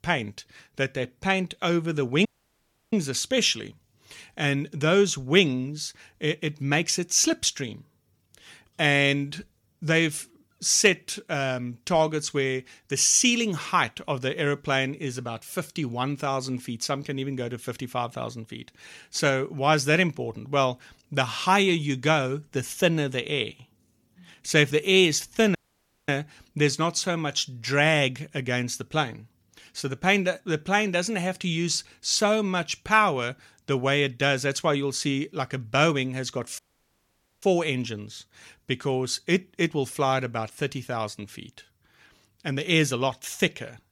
paint that they paint over the wings, especially, and those wings it, it makes it slipstream, and they've set um, targets where the ceiling height of the aeroplane is about 51,000 feet. some can even go to 55,000 feet. So why is that important? Well the higher you go the thinner the air. So if the air is thinner there's not so much drag against the plane. So the plane, the plane doesn't have to use so much power the way it does. That's why you'll see like a Boeing has got four engines because it it will fly at about 30,000 feet and the air is a lot thicker